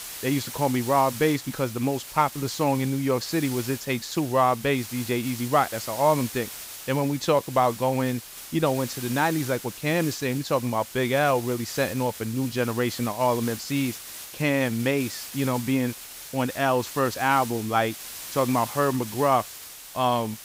they used to call me Rob Bass because the most popular song in New York City was It Takes Two, Rob Bass, DJ Easy Rock. That's a Harlem thing. And when we talk about going, you know, into the nineties, like what Cam is saying, we're talking about Big L really setting off a new generation of all MCs, Cam Mace, you know, being on L's first album, like talking about Herb McGruff, um,